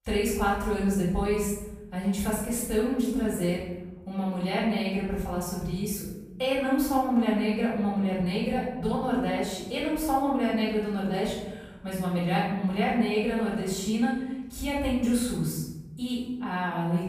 três, quatro anos depois, a gente faz questão de trazer uma mulher negra para falar sobre isso, e não só uma mulher negra, uma mulher negra do Nordeste, e não só uma mulher negra do Nordeste, mas uma mulher, uma mulher negra nordestina que atende o SUS. E a